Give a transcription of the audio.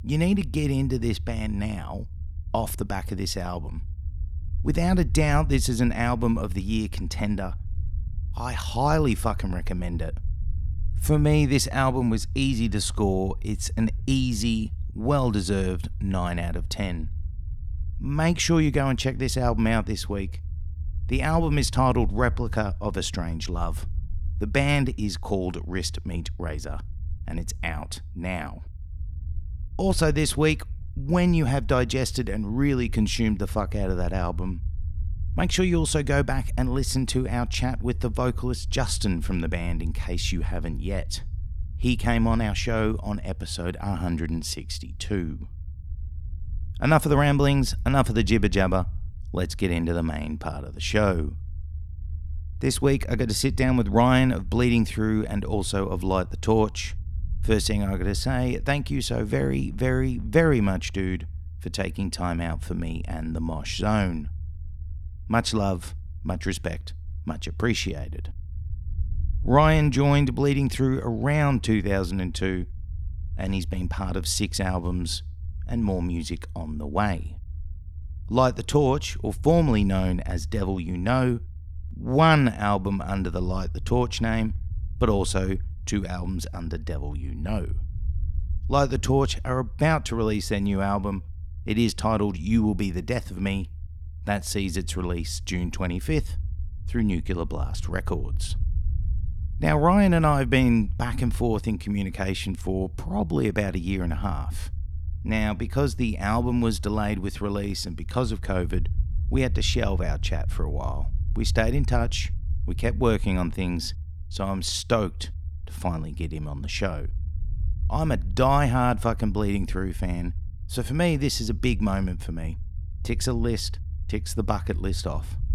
You need to get into this band now, off the back of this album. Without a doubt, this is an album of the year contender. I highly fucking recommend it. For me, this album was easy to score. It's an easy, well deserved 9 out of 10. Make sure you go and check this album out this week. The album is titled Replica of a Strange Love. The band is called Wrist Meat Razor, and it's out now. Also, this week, when you have digested and really consumed the fuck out of that album, make sure you also go back and listen to our chat with the vocalist Justin from the band in case you haven't yet. He came on our show on episode 162. Enough of the ramblings, enough of the jibber jabber. Let's get into the main part of the show. This week, I got to sit down with Ryan of Bleeding Through and also of Light the Torch. First thing I got to say, thank you so very, very, very much, dude, for taking time out for me and the Mosh Zone. Much love, much respect, much appreciated. Ryan joined Bleeding Through around 2002, and he's been part of six albums and more music on the way. Light the Torch, or formerly known as Devil, you know, one album under the Light the Torch name, but also two albums under devil you know. light the torch are about to release their new album. it is titled you will be the death of me. that sees its release june 25th through nuclear blast records. now ryan and i have been back and forth in communication for probably about a year and a half. now because the album was delayed with release and because of covid, we had to shelve our chat for a while. we stayed in touch. we kept working on things. so i'm stoked to finally get him on the show i'm a die hard fucking bleeding through fan so for me this is a big moment for me ticks a list ticks the bucket list off